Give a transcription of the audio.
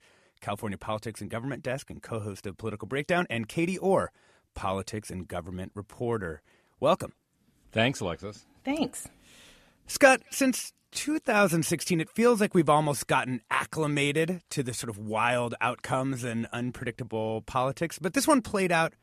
California Politics and Government Desk and co host of Political Breakdown, and Katie Orr, politics and government reporter. Welcome. Thanks, Alexis. Thanks. Scott, since 2016, it feels like we've almost gotten acclimated to the sort of wild outcomes and unpredictable politics, but this one played out